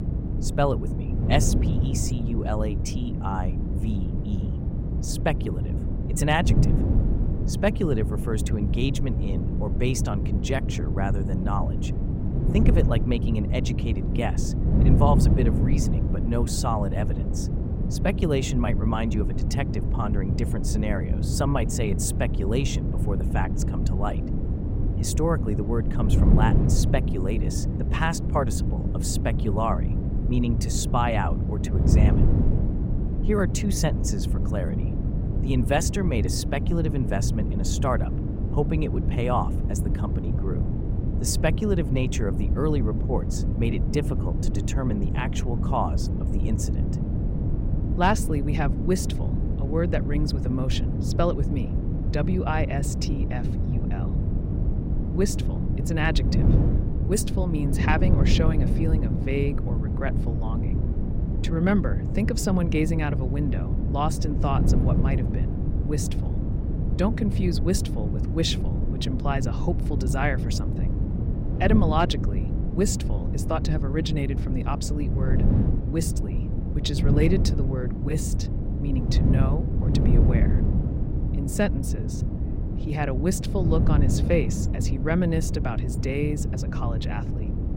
Spell it with me S P E C U L A T I V E. Speculative. It's an adjective. Speculative refers to engagement in or based on conjecture rather than knowledge. Think of it like making an educated guess. It involves a bit of reasoning but no solid evidence. Speculation might remind you of a detective pondering different scenarios. Some might say it's speculation before the facts come to light. Historically the word comes from Latin speculatus, the past participle of speculari, meaning to spy out or to examine. Here are two sentences for clarity. The investor made a speculative investment in a startup, hoping it would pay off as the company grew. The speculative nature of the early reports made it difficult to determine the actual cause of the incident. Lastly, we have wistful, a word that rings with emotion. Spell it with me W-I-S-T-F-U-L. Wistful, it's an adjective. Wistful means having or showing a feeling of vague or regretful longing. To remember, think of someone gazing out of a window, lost in thoughts of what might have been, wistful. Don't confuse wistful with wishful, which implies a hopeful desire for something. Etymologically, wistful is thought to have originated from the obsolete word wistly, which is related to the word wist, meaning to know or to be aware. In sentences, he had a wistful look on his face as he reminisced about his days as a college athlete.